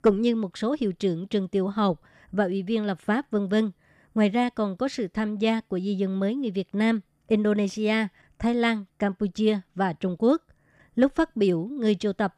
cũng như một số hiệu trưởng trường tiểu học và ủy viên lập pháp v.v. Ngoài ra còn có sự tham gia của di dân mới người Việt Nam, Indonesia, Thái Lan, Campuchia và Trung Quốc lúc phát biểu người triệu tập